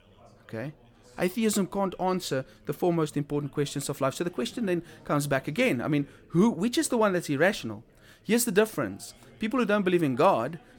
Okay? Atheism can't answer the four most important questions of life. So the question then comes back again. I mean, who, Which is the one that's irrational? Here's the difference. People who don't believe in God,